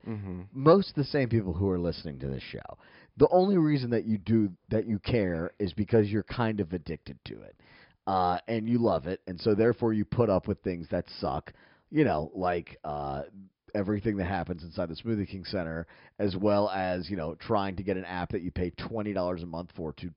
Mm-hmm. Most of the same people who are listening to this show. The only reason that you do that you care is because you're kind of addicted to it, uh, and you love it, and so therefore you put up with things that suck you know like uh, everything that happens inside the Smoothie King Center as well as you know trying to get an app that you pay $20 a month for to